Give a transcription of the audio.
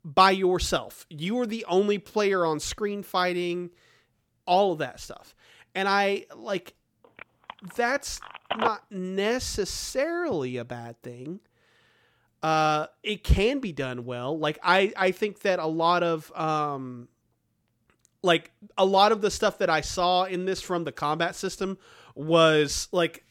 by yourself. You are the only player on screen fighting all of that stuff. And I like that's not necessarily a bad thing. Uh it can be done well. Like I I think that a lot of um like a lot of the stuff that I saw in this from the combat system was like